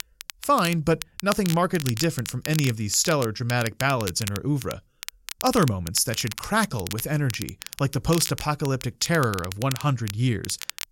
Fine, but nothing markedly different from any of these stellar dramatic ballads in her oeuvre. Other moments that should crackle with energy, like the post apocalyptic terror of one hundred years,